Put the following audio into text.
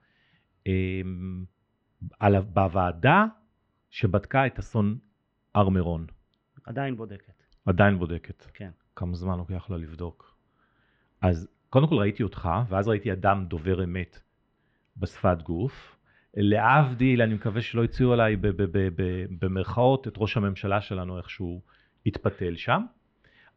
בוועדה שבדקה את אסון אר מירון. עדיין בודקת. עדיין בודקת. כן. כמה זמן לוקח לה לבדוק. אז קודם כל ראיתי אותך, ואז ראיתי אדם דובר אמת בשפת גוף. להבדיל, אני מקווה שלא יצאו עליי ב- ב- ב- ב- במרכאות את ראש הממשלה שלנו איך שהוא התפתל שם.